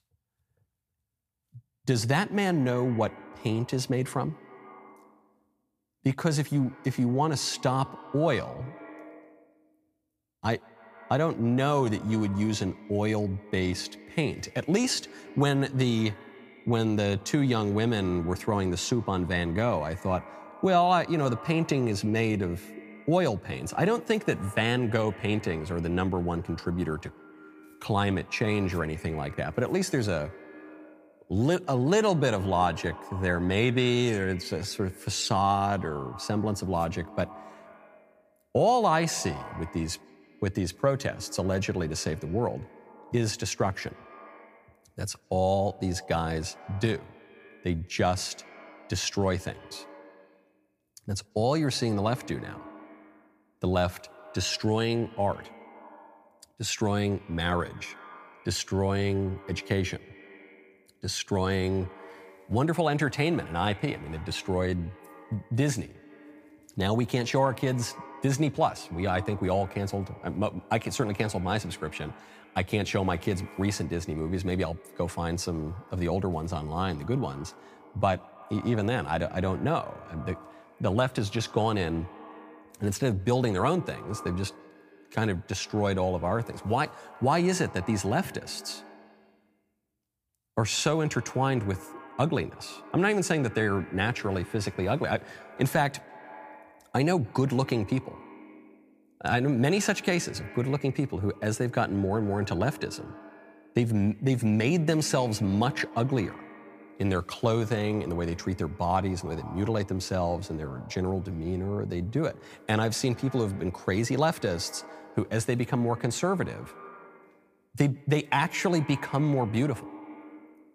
does that man know what paint is made from? Because if you if you want to stop oil I I don't know that you would use an oil-based paint at least when the when the two young women were throwing the soup on Van Gogh I thought well I, you know the painting is made of oil paints. I don't think that Van Gogh paintings are the number one contributor to climate change or anything like that but at least there's a a little bit of logic there maybe it's a sort of facade or semblance of logic but all i see with these with these protests allegedly to save the world is destruction that's all these guys do they just destroy things that's all you're seeing the left do now the left destroying art destroying marriage destroying education Destroying wonderful entertainment and IP. I mean, they've destroyed Disney. Now we can't show our kids Disney Plus. We, I think, we all canceled. I certainly canceled my subscription. I can't show my kids recent Disney movies. Maybe I'll go find some of the older ones online, the good ones. But even then, I don't know. The left has just gone in, and instead of building their own things, they've just kind of destroyed all of our things. Why, why is it that these leftists? Are so intertwined with ugliness. I'm not even saying that they're naturally physically ugly. I, in fact, I know good looking people. I know many such cases of good looking people who, as they've gotten more and more into leftism, they've, they've made themselves much uglier in their clothing, in the way they treat their bodies, in the way they mutilate themselves, in their general demeanor. They do it. And I've seen people who have been crazy leftists who, as they become more conservative, they, they actually become more beautiful.